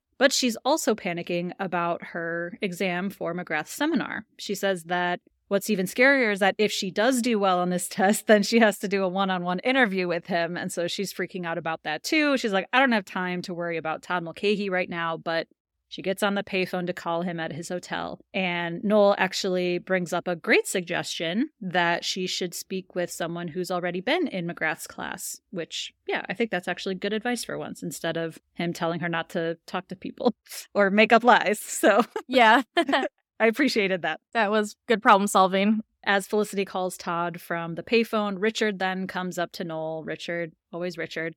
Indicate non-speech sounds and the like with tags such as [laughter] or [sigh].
but she's also panicking about her exam for mcgrath seminar she says that What's even scarier is that if she does do well on this test, then she has to do a one on one interview with him. And so she's freaking out about that too. She's like, I don't have time to worry about Todd Mulcahy right now, but she gets on the payphone to call him at his hotel. And Noel actually brings up a great suggestion that she should speak with someone who's already been in McGrath's class, which, yeah, I think that's actually good advice for once instead of him telling her not to talk to people or make up lies. So, yeah. [laughs] I appreciated that. That was good problem solving. As Felicity calls Todd from the payphone, Richard then comes up to Noel, Richard, always Richard,